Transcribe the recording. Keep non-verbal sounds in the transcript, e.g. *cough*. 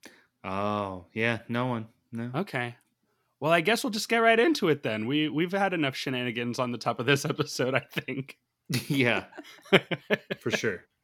Oh, yeah, no one, no. okay. Well, I guess we'll just get right into it then. we We've had enough shenanigans on the top of this episode, I think. *laughs* yeah *laughs* for sure. *laughs*